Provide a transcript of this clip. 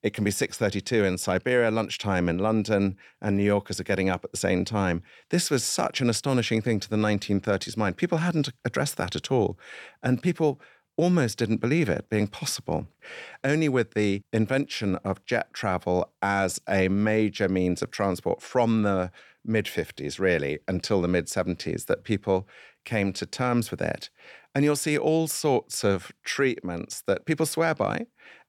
it can be 6:32 in Siberia lunchtime in London and New Yorkers are getting up at the same time. This was such an astonishing thing to the 1930s mind. People hadn't addressed that at all and people Almost didn't believe it being possible. Only with the invention of jet travel as a major means of transport from the mid 50s, really, until the mid 70s, that people came to terms with it. And you'll see all sorts of treatments that people swear by,